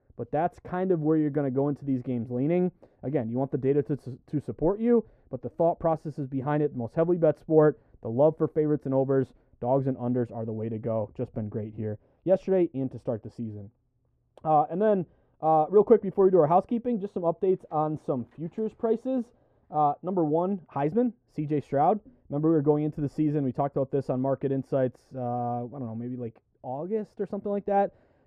But that's kind of where you're going to go into these games leaning. Again, you want the data to, to support you, but the thought processes behind it, the most heavily bet sport, the love for favorites and overs, dogs and unders are the way to go. Just been great here yesterday and to start the season. Uh, and then, uh, real quick before we do our housekeeping, just some updates on some futures prices. Uh, number one, Heisman, CJ Stroud. Remember we were going into the season. We talked about this on Market Insights. Uh, I don't know, maybe like August or something like that.